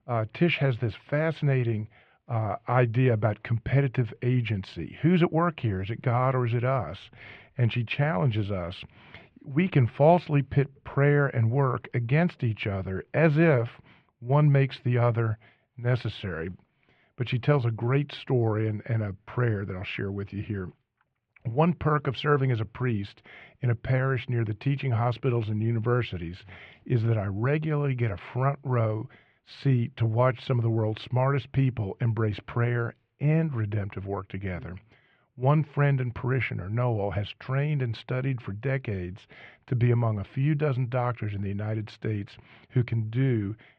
uh, Tish has this fascinating. Uh, idea about competitive agency. Who's at work here? Is it God or is it us? And she challenges us. We can falsely pit prayer and work against each other as if one makes the other necessary. But she tells a great story and, and a prayer that I'll share with you here. One perk of serving as a priest in a parish near the teaching hospitals and universities is that I regularly get a front row see to watch some of the world's smartest people embrace prayer and redemptive work together one friend and parishioner noel has trained and studied for decades to be among a few dozen doctors in the United States who can do